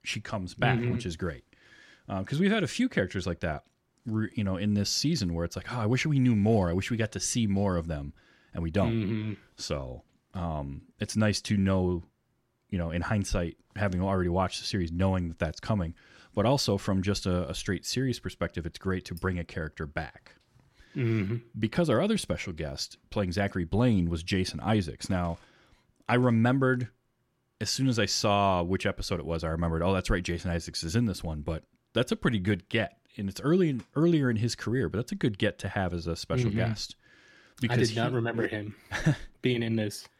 She comes back, mm-hmm. which is great. Because uh, we've had a few characters like that, re- you know, in this season where it's like, oh, I wish we knew more. I wish we got to see more of them. And we don't, mm-hmm. so um, it's nice to know, you know, in hindsight, having already watched the series, knowing that that's coming, but also from just a, a straight series perspective, it's great to bring a character back, mm-hmm. because our other special guest, playing Zachary Blaine, was Jason Isaacs. Now, I remembered as soon as I saw which episode it was, I remembered, oh, that's right, Jason Isaacs is in this one. But that's a pretty good get, and it's early, earlier in his career, but that's a good get to have as a special mm-hmm. guest. Because I did he, not remember him being in this.